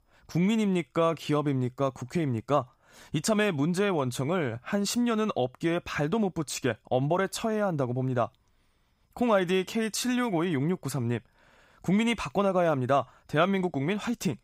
국민입니까? 기업입니까? 국회입니까? 이참에 문제의 원청을 한 10년은 업계에 발도 못 붙이게 엄벌에 처해야 한다고 봅니다. 콩 아이디 k76526693님. 국민이 바꿔나가야 합니다. 대한민국 국민 화이팅!